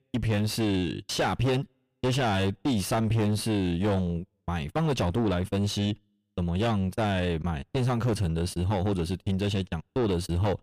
一篇是下篇。接下来第三篇是用买方的角度来分析，怎么样在买线上课程的时候，或者是听这些讲座的时候